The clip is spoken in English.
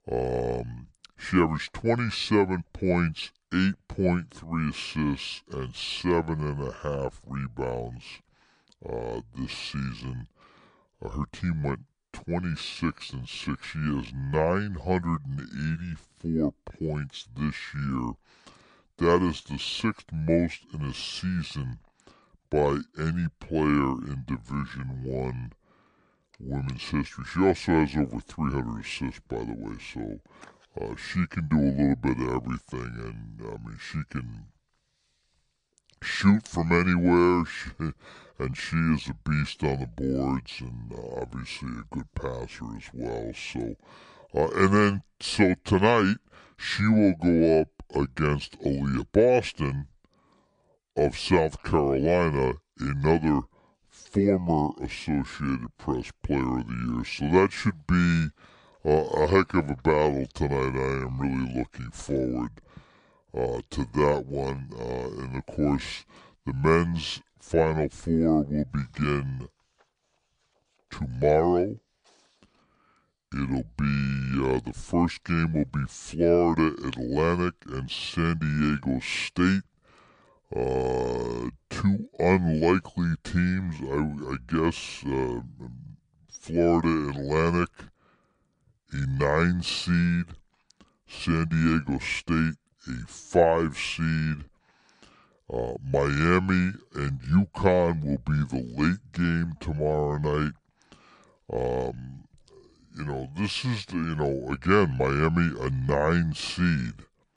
Um, she averaged 27 points, 8.3 assists and seven and a half rebounds uh, this season her team went 26 and 6 she has 984 points this year that is the sixth most in a season by any player in division one women's history she also has over 300 assists by the way so uh, she can do a little bit of everything and i mean she can shoot from anywhere she, and she is a beast on the boards and obviously a good passer as well so uh, and then so tonight she will go up against aaliyah boston of south carolina another former associated press player of the year so that should be a heck of a battle tonight i am really looking forward uh, to that one uh, and of course the men's final four will begin tomorrow it'll be uh, the first game will be florida atlantic and san diego state uh, two unlikely teams i, I guess uh, florida atlantic a nine seed san diego state a five seed uh, miami and yukon will be the late game tomorrow night. Um, you know, this is, the, you know, again, miami, a nine seed,